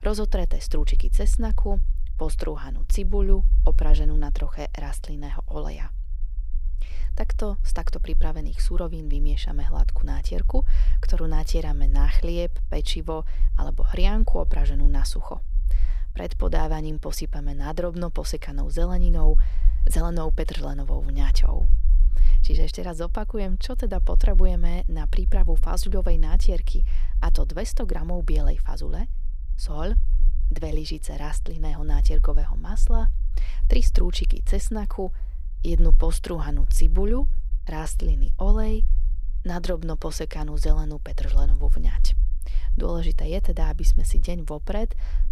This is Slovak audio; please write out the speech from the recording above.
rozotreté strúčiky cesnaku, postrúhanú cibuľu, opraženú na troche rastlinného oleja. Takto z takto pripravených súrovín vymiešame hladkú nátierku, ktorú natierame na chlieb, pečivo alebo hrianku opraženú na sucho. Pred podávaním posypame nádrobno posekanou zeleninou, zelenou petrlenovou vňaťou. Čiže ešte raz opakujem, čo teda potrebujeme na prípravu fazuľovej nátierky, a to 200 g bielej fazule, sol, dve lyžice rastlinného nátierkového masla, tri strúčiky cesnaku, jednu postruhanú cibuľu, rastlinný olej, nadrobno posekanú zelenú petržlenovú vňať. Dôležité je teda, aby sme si deň vopred